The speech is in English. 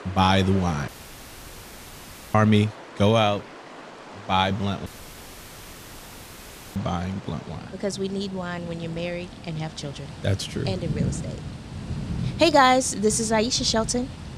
Buy the wine. Army, go out, buy blunt wine. buying blunt wine. Because we need wine when you're married and have children. That's true. And in real estate. Hey guys, this is Aisha Shelton.